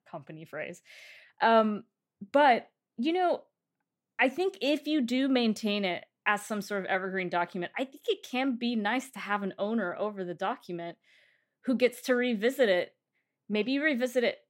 company phrase um but you know i think if you do maintain it as some sort of evergreen document i think it can be nice to have an owner over the document who gets to revisit it Maybe you revisit it,